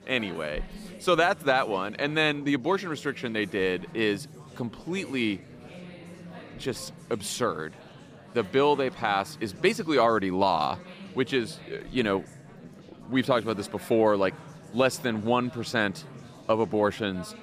anyway so that's that one and then the abortion restriction they did is completely just absurd the bill they passed is basically already law which is you know we've talked about this before like Less than 1% of abortions